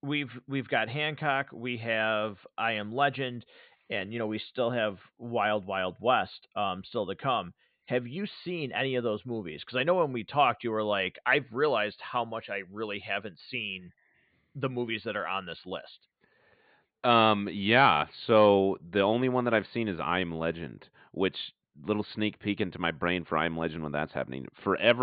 we've we've got Hancock. We have I am Legend, and you know we still have Wild Wild West um, still to come. Have you seen any of those movies? Because I know when we talked, you were like, I've realized how much I really haven't seen the movies that are on this list. Um, yeah. So the only one that I've seen is I am Legend. Which little sneak peek into my brain for I am Legend when that's happening